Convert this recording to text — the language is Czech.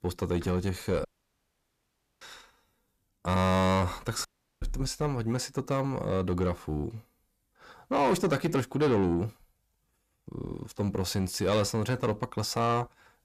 těch těch A tak schválně, dejte si tam, hoďme si to tam do grafu. No, už to taky trošku jde dolů v tom prosinci, ale samozřejmě ta ropa klesá